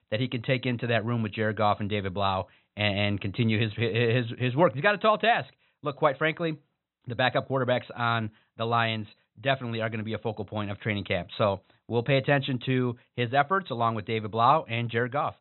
that he can take into that room with Jared Goff and David Blau and continue his his his work. He's got a tall task. Look, quite frankly, the backup quarterbacks on the Lions. Definitely are going to be a focal point of training camp. So we'll pay attention to his efforts along with David Blau and Jared Goff.